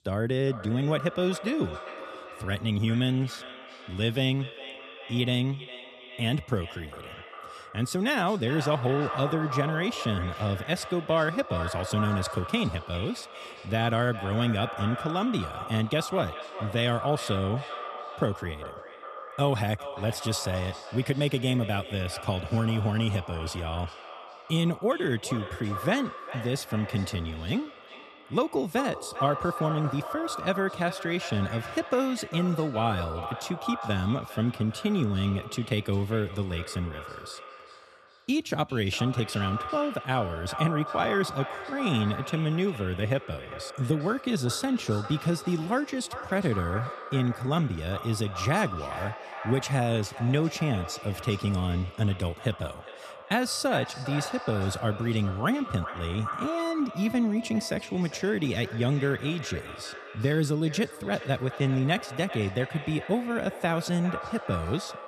doing what hippos do threatening humans, living, eating, and procreating. And so now there is a whole other generation of Escobar hippos, also known as cocaine hippos, that are growing up in Colombia. And guess what? They are also procreating. Oh, heck, let's just say it. We could make a game about this called Horny, Horny Hippos, y'all. In order to prevent this from continuing, Local vets are performing the first ever castration of hippos in the wild to keep them from continuing to take over the lakes and rivers. Each operation takes around 12 hours and requires a crane to maneuver the hippos. The work is essential because the largest predator in colombia is a jaguar which has no chance of taking on an adult hippo as such these hippos are breeding rampantly and even reaching sexual maturity at younger ages there is a legit threat that within the next decade there could be over a thousand hippos